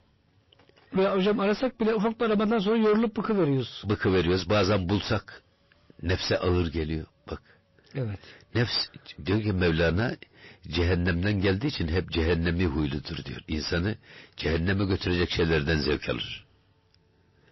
Ve hocam arasak bile ufak bir aramadan sonra yorulup bıkı veriyoruz. Bıkı veriyoruz. Bazen bulsak nefse ağır geliyor. Bak. Evet. Nefs diyor ki Mevlana cehennemden geldiği için hep cehennemi huyludur diyor. İnsanı cehenneme götürecek şeylerden zevk alır.